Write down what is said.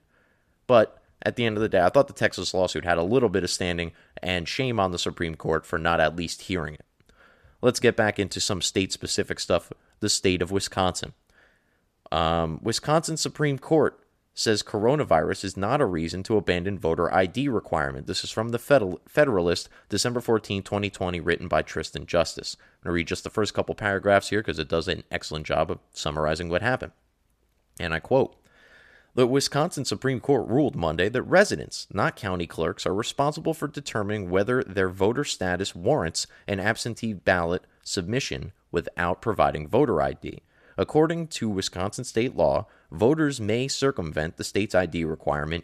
But at the end of the day i thought the texas lawsuit had a little bit of standing and shame on the supreme court for not at least hearing it let's get back into some state specific stuff the state of wisconsin um, wisconsin supreme court says coronavirus is not a reason to abandon voter id requirement this is from the federalist december 14 2020 written by tristan justice i'm going to read just the first couple paragraphs here because it does an excellent job of summarizing what happened and i quote the Wisconsin Supreme Court ruled Monday that residents, not county clerks, are responsible for determining whether their voter status warrants an absentee ballot submission without providing voter ID. According to Wisconsin state law, voters may circumvent the state's ID